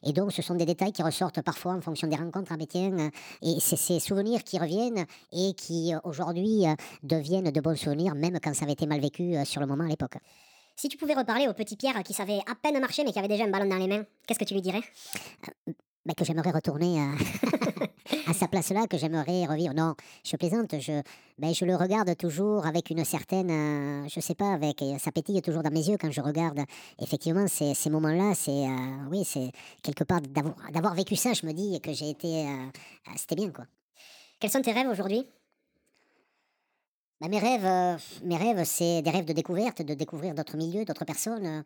Et donc, ce sont des détails qui ressortent parfois en fonction des rencontres à Bétien. Et c'est ces souvenirs qui reviennent et qui, aujourd'hui, deviennent de bons souvenirs, même quand ça avait été mal vécu sur le moment à l'époque. Si tu pouvais reparler au petit Pierre qui savait à peine marcher, mais qui avait déjà un ballon dans les mains, qu'est-ce que tu lui dirais ben, que j'aimerais retourner euh, à sa place là que j'aimerais revivre non je plaisante je ben, je le regarde toujours avec une certaine euh, je sais pas avec ça pétille toujours dans mes yeux quand je regarde effectivement c'est, ces ces moments là c'est euh, oui c'est quelque part d'avoir d'avoir vécu ça je me dis que j'ai été euh, euh, c'était bien quoi quels sont tes rêves aujourd'hui mes rêves mes rêves c'est des rêves de découverte, de découvrir d'autres milieux d'autres personnes